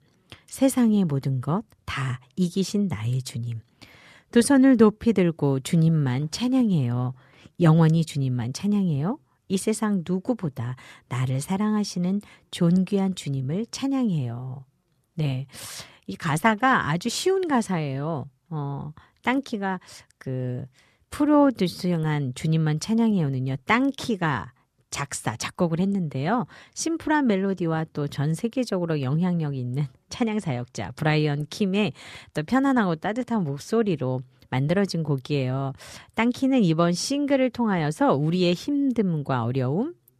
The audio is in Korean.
세상의 모든 것다 이기신 나의 주님. 두 손을 높이 들고 주님만 찬양해요. 영원히 주님만 찬양해요. 이 세상 누구보다 나를 사랑하시는 존귀한 주님을 찬양해요. 네. 이 가사가 아주 쉬운 가사예요. 어, 땅키가 그 프로듀스형한 주님만 찬양해요는요. 땅키가 작사, 작곡을 했는데요. 심플한 멜로디와 또전 세계적으로 영향력 있는 찬양사역자 브라이언 킴의 또 편안하고 따뜻한 목소리로 만들어진 곡이에요. 땅키는 이번 싱글을 통하여서 우리의 힘듦과 어려움,